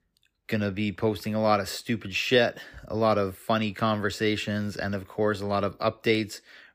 Gonna be posting a lot of stupid shit, a lot of funny conversations, and of course, a lot of updates